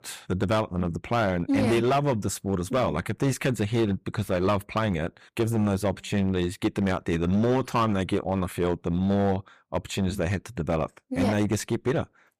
the development of the player and, yeah. and their love of the sport as well. Like, if these kids are here because they love playing it, give them those opportunities, get them out there. The more time they get on the field, the more opportunities they have to develop, and yeah. they just get better.